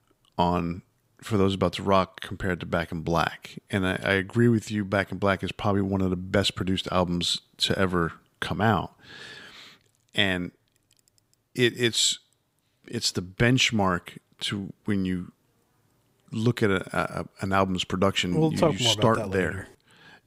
on for those about to rock compared to back and black and I, I agree with you back and black is probably one of the best produced albums to ever come out and it, it's it's the benchmark to when you look at a, a, an album's production we'll you, talk you more start about that there